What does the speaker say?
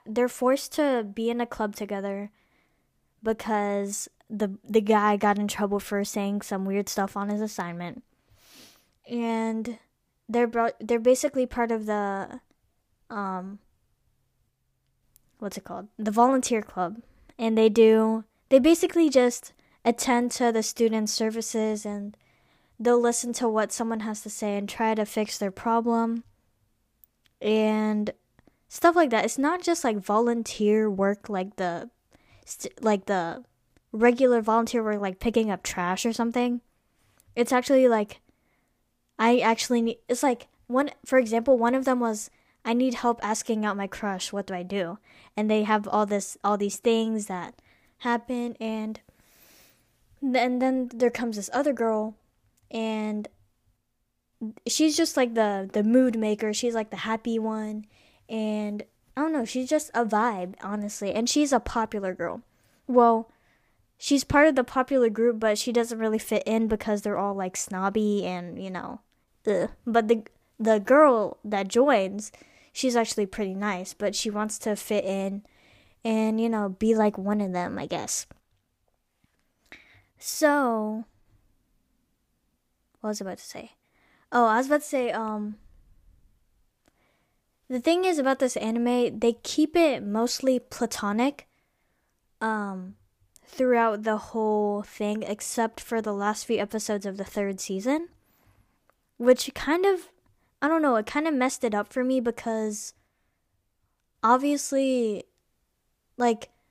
they're forced to be in a club together because the the guy got in trouble for saying some weird stuff on his assignment and they're brought, they're basically part of the um what's it called the volunteer club and they do they basically just attend to the student services and they'll listen to what someone has to say and try to fix their problem and Stuff like that. It's not just like volunteer work, like the, st- like the regular volunteer work, like picking up trash or something. It's actually like, I actually need. It's like one for example. One of them was I need help asking out my crush. What do I do? And they have all this, all these things that happen, and then then there comes this other girl, and she's just like the the mood maker. She's like the happy one. And I don't know, she's just a vibe, honestly. And she's a popular girl. Well, she's part of the popular group, but she doesn't really fit in because they're all like snobby and, you know, ugh. But the, the girl that joins, she's actually pretty nice, but she wants to fit in and, you know, be like one of them, I guess. So, what was I about to say? Oh, I was about to say, um, the thing is about this anime they keep it mostly platonic um, throughout the whole thing except for the last few episodes of the third season which kind of i don't know it kind of messed it up for me because obviously like